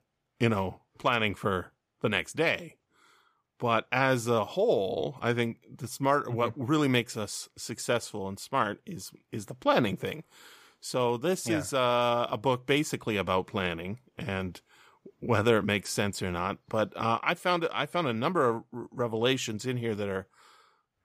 you know, planning for the next day. But as a whole, I think the smart mm-hmm. what really makes us successful and smart is is the planning thing. So this yeah. is uh, a book basically about planning and whether it makes sense or not. But uh, I found I found a number of revelations in here that are